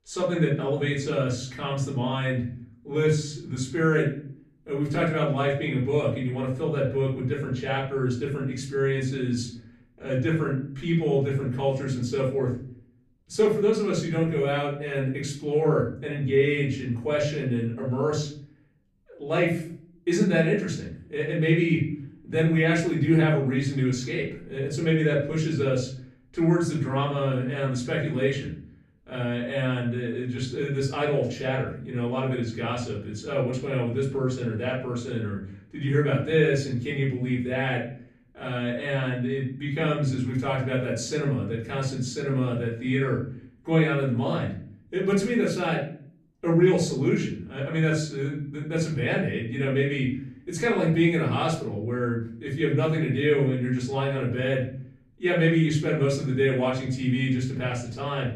something that elevates us, calms the mind, lifts the spirit. We've talked about life being a book, and you want to fill that book with different chapters, different experiences, different people, different cultures, and so forth. So, for those of us who don't go out and explore and engage and question and immerse, life isn't that interesting. And maybe then we actually do have a reason to escape. And so maybe that pushes us towards the drama and the speculation uh, and uh, just uh, this idle chatter. You know, a lot of it is gossip. It's, oh, what's going on with this person or that person? Or did you hear about this? And can you believe that? Uh, and it becomes, as we've talked about, that cinema, that constant cinema, that theater going on in the mind. It, but to me, that's not a real solution. I, I mean, that's, uh, th- that's a band aid. You know, maybe it's kind of like being in a hospital where if you have nothing to do and you're just lying on a bed, yeah, maybe you spend most of the day watching TV just to pass the time,